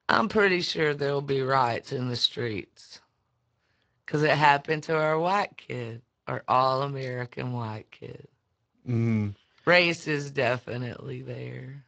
I'm pretty sure there will be riots in the streets. Because it happened to our white kid, our all American white kid. Mm. Race is definitely there.